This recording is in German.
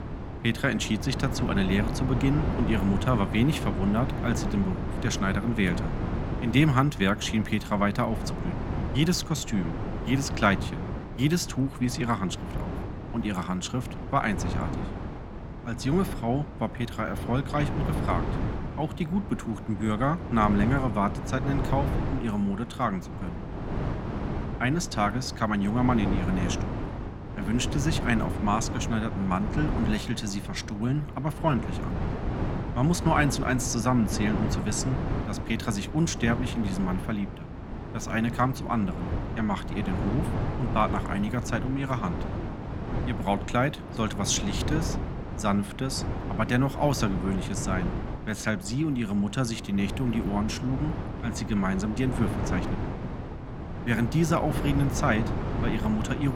Petra entschied sich dazu, eine Lehre zu beginnen und ihre Mutter war wenig verwundert, als sie den Beruf der Schneiderin wählte. In dem Handwerk schien Petra weiter aufzublühen. Jedes Kostüm, jedes Kleidchen. Jedes Tuch wies ihre Handschrift auf. Und ihre Handschrift war einzigartig. Als junge Frau war Petra erfolgreich und gefragt. Auch die gut betuchten Bürger nahmen längere Wartezeiten in Kauf, um ihre Mode tragen zu können. Eines Tages kam ein junger Mann in ihre Nähstube. Er wünschte sich einen auf Maß geschneiderten Mantel und lächelte sie verstohlen, aber freundlich an. Man muss nur eins und eins zusammenzählen, um zu wissen, dass Petra sich unsterblich in diesen Mann verliebte. Das eine kam zum anderen. Er machte ihr den Hof und bat nach einiger Zeit um ihre Hand. Ihr Brautkleid sollte was Schlichtes, Sanftes, aber dennoch Außergewöhnliches sein, weshalb sie und ihre Mutter sich die Nächte um die Ohren schlugen, als sie gemeinsam die Entwürfe zeichneten. Während dieser aufregenden Zeit war ihre Mutter ihr